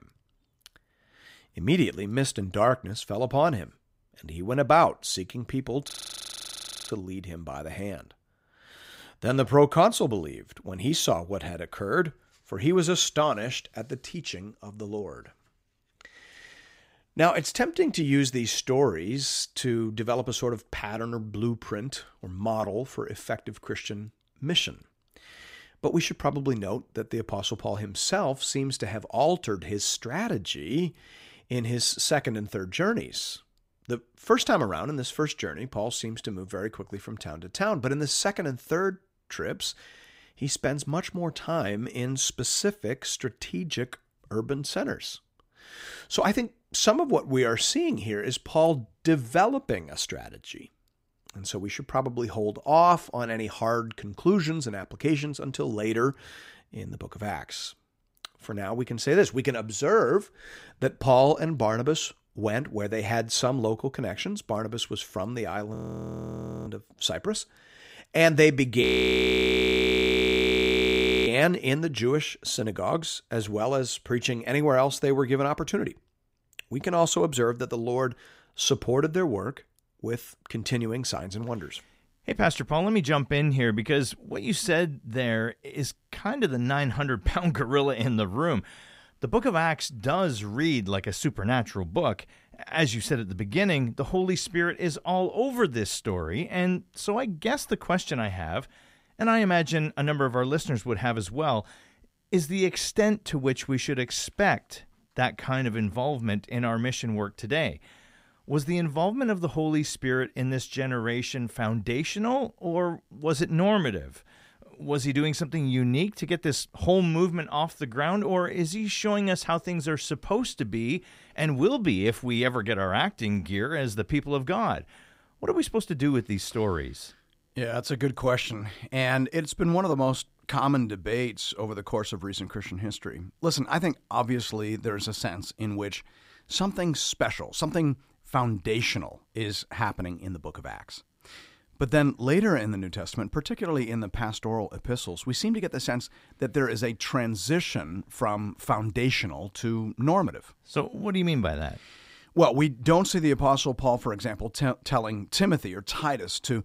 Immediately mist and darkness fell upon him, and he went about, seeking people to lead him by the hand. Then the proconsul believed when he saw what had occurred, for he was astonished at the teaching of the Lord. Now, it's tempting to use these stories to develop a sort of pattern or blueprint or model for effective Christian mission. But we should probably note that the Apostle Paul himself seems to have altered his strategy in his second and third journeys. The first time around in this first journey, Paul seems to move very quickly from town to town, but in the second and third, Trips, he spends much more time in specific strategic urban centers. So I think some of what we are seeing here is Paul developing a strategy. And so we should probably hold off on any hard conclusions and applications until later in the book of Acts. For now, we can say this we can observe that Paul and Barnabas went where they had some local connections. Barnabas was from the island of Cyprus. And they began in the Jewish synagogues as well as preaching anywhere else they were given opportunity. We can also observe that the Lord supported their work with continuing signs and wonders. Hey, Pastor Paul, let me jump in here because what you said there is kind of the 900 pound gorilla in the room. The book of Acts does read like a supernatural book. As you said at the beginning, the Holy Spirit is all over this story. And so I guess the question I have. And I imagine a number of our listeners would have as well is the extent to which we should expect that kind of involvement in our mission work today? Was the involvement of the Holy Spirit in this generation foundational or was it normative? Was he doing something unique to get this whole movement off the ground or is he showing us how things are supposed to be and will be if we ever get our acting gear as the people of God? What are we supposed to do with these stories? Yeah, that's a good question. And it's been one of the most common debates over the course of recent Christian history. Listen, I think obviously there's a sense in which something special, something foundational is happening in the book of Acts. But then later in the New Testament, particularly in the pastoral epistles, we seem to get the sense that there is a transition from foundational to normative. So, what do you mean by that? Well, we don't see the Apostle Paul, for example, t- telling Timothy or Titus to